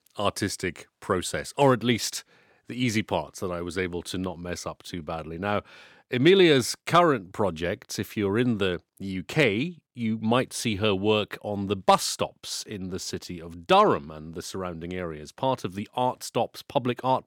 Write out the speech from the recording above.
artistic process or at least the easy parts that i was able to not mess up too badly now Emilia's current projects, if you're in the UK, you might see her work on the bus stops in the city of Durham and the surrounding areas. Part of the Art Stops public art